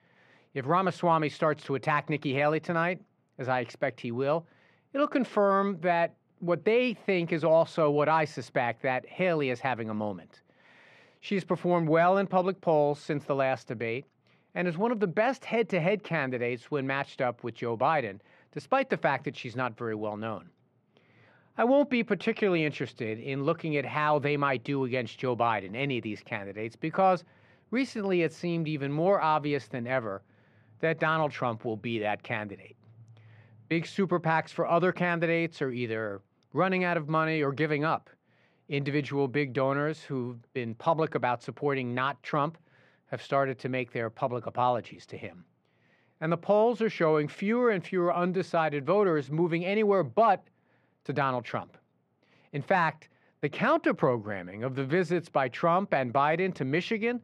If Ramaswamy starts to attack Nikki Haley tonight, as I expect he will, it'll confirm that what they think is also what I suspect that Haley is having a moment. She's performed well in public polls since the last debate. And is one of the best head-to-head candidates when matched up with Joe Biden, despite the fact that she's not very well known. I won't be particularly interested in looking at how they might do against Joe Biden, any of these candidates, because recently it seemed even more obvious than ever that Donald Trump will be that candidate. Big super PACs for other candidates are either running out of money or giving up. Individual big donors who've been public about supporting not Trump, have started to make their public apologies to him and the polls are showing fewer and fewer undecided voters moving anywhere but to Donald Trump in fact the counterprogramming of the visits by Trump and Biden to Michigan